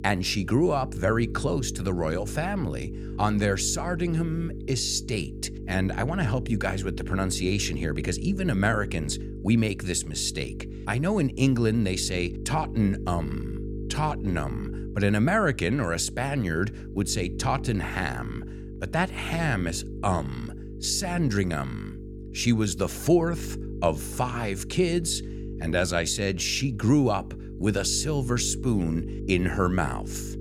And she grew up very close to the royal family on their Sardingham estate. And I want to help you guys with the pronunciation here because even Americans, we make this mistake. I know in England they say Tottenham. Tottenham, but an American or a Spaniard would say Tottenham, but that ham is um, Sandringham. She was the fourth of five kids, and as I said, she grew up with a silver spoon in her mouth.